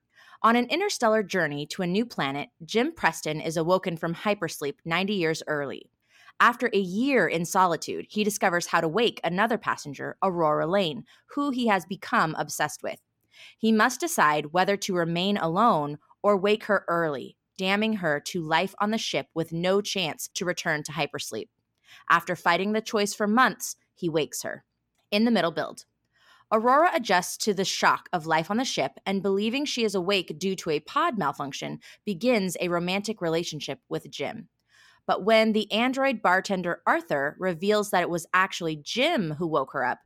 on an interstellar journey to a new planet, Jim Preston is awoken from hypersleep 90 years early. After a year in solitude, he discovers how to wake another passenger, Aurora Lane, who he has become obsessed with. He must decide whether to remain alone or wake her early, damning her to life on the ship with no chance to return to hypersleep. After fighting the choice for months, he wakes her. In the middle build, Aurora adjusts to the shock of life on the ship and believing she is awake due to a pod malfunction, begins a romantic relationship with Jim. But when the android bartender Arthur reveals that it was actually Jim who woke her up,